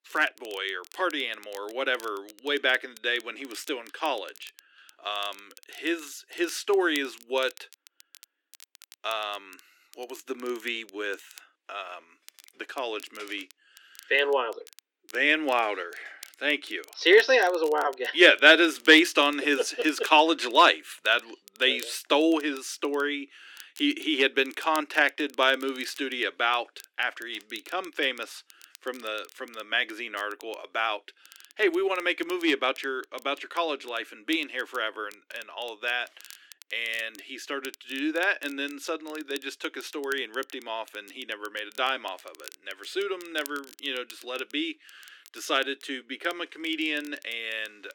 frat boy or party animal or whatever, way back in the day when he was still in college. Um, his, his story is what, um, what was the movie with, um, the college movie, Van Wilder, Van Wilder. Thank you. Seriously. that was a wild guy. Yeah. That is based on his, his college life that they okay. stole his story. He, he had been contacted by a movie studio about after he'd become famous from the from the magazine article about, hey, we want to make a movie about your about your college life and being here forever and, and all of that, and he started to do that, and then suddenly they just took his story and ripped him off, and he never made a dime off of it. Never sued him. Never you know just let it be. Decided to become a comedian and